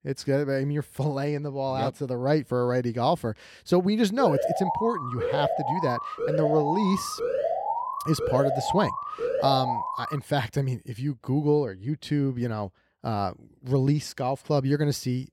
it's going to i mean you're filleting the ball yep. out to the right for a righty golfer so we just know it's it's important you have to do that and the release is part of the swing um, I, in fact i mean if you google or youtube you know uh, release golf club you're going to see